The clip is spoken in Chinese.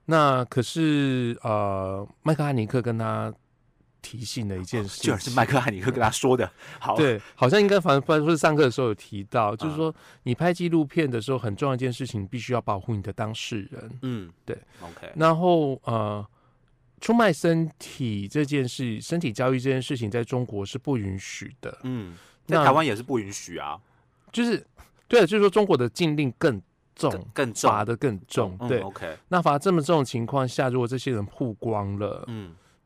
那可是呃，麦克哈尼克跟他。提醒的一件事情，情就是麦克汉尼克跟他说的。好，对，好,好像应该反正不是上课的时候有提到，就是说你拍纪录片的时候很重要一件事情，必须要保护你的当事人。嗯，对。OK。然后呃，出卖身体这件事，身体交易这件事情，在中国是不允许的。嗯，那台湾也是不允许啊。就是，对、啊、就是说中国的禁令更重，更,更重，罚的更重。哦嗯、对，OK。那罚这么重的情况下，如果这些人曝光了，嗯。